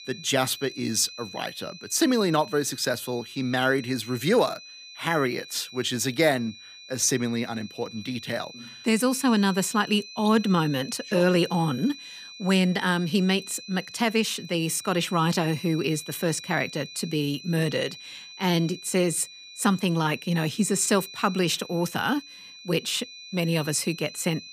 that Jasper is a writer, but seemingly not very successful. He married his reviewer, Harriet, which is again, a seemingly unimportant detail. There's also another slightly odd moment sure. early on when um, he meets McTavish, the Scottish writer who is the first character to be murdered. And it says something like, you know, he's a self published author, which many of us who get sent